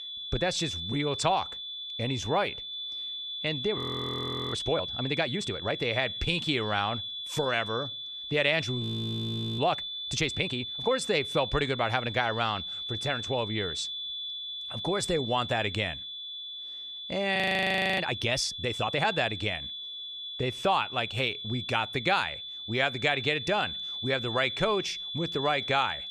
but that's just real talk. And he's right. And they were spoiled. I mean, they got used to it, right? They had Pinky around forever. They had Andrew Luck to chase Pinky. Of course, they felt pretty good about having a guy around for 10 or 12 years. Of course, they want that again. And I guess they thought they had that again. They thought, like, hey, we got the guy we have the guy to get it done. we have the right coach with the right guy.